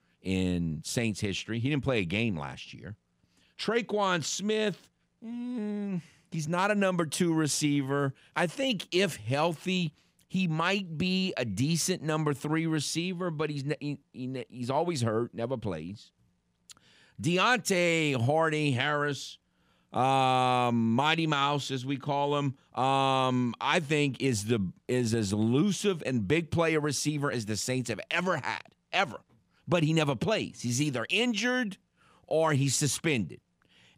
in Saints history, he didn't play a game last year. Traquan Smith, mm, he's not a number two receiver. I think if healthy, he might be a decent number three receiver, but he's he, he, he's always hurt, never plays. Deontay Hardy Harris, um, Mighty Mouse as we call him, um, I think is the is as elusive and big player receiver as the Saints have ever had ever, but he never plays. He's either injured or he's suspended.